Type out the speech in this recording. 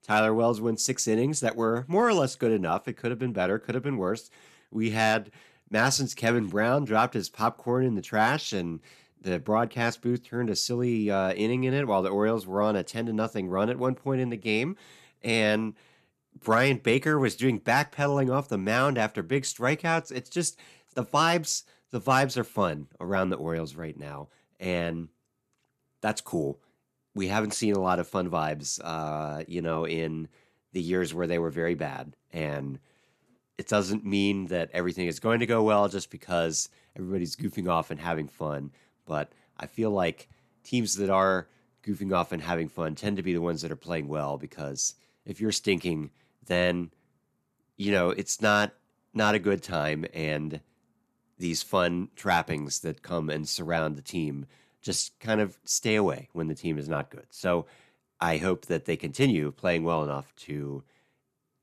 Tyler Wells won six innings that were more or less good enough. It could have been better, could have been worse. We had Masson's Kevin Brown dropped his popcorn in the trash, and the broadcast booth turned a silly uh, inning in it while the Orioles were on a ten to nothing run at one point in the game. And Brian Baker was doing backpedaling off the mound after big strikeouts. It's just the vibes. The vibes are fun around the Orioles right now, and that's cool we haven't seen a lot of fun vibes uh, you know in the years where they were very bad and it doesn't mean that everything is going to go well just because everybody's goofing off and having fun but i feel like teams that are goofing off and having fun tend to be the ones that are playing well because if you're stinking then you know it's not not a good time and these fun trappings that come and surround the team just kind of stay away when the team is not good. So I hope that they continue playing well enough to